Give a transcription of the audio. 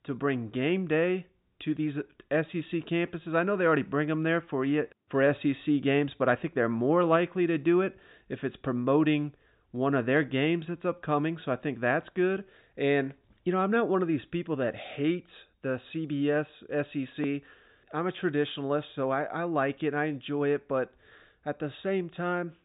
to bring game day to these. SEC campuses. I know they already bring them there for for SEC games, but I think they're more likely to do it if it's promoting one of their games that's upcoming. So I think that's good. And you know, I'm not one of these people that hates the CBS SEC. I'm a traditionalist, so I, I like it. And I enjoy it. But at the same time,